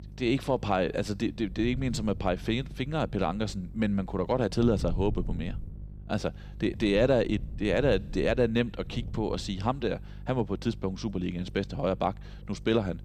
det er ikke for at pege, altså det, det, det er ikke meningen som at pege fingre af Peter Ankersen, men man kunne da godt have tilladt sig at håbe på mere. Altså, det, det er da er det er der nemt at kigge på og sige, ham der, han var på et tidspunkt Superligaens bedste højreback nu spiller han,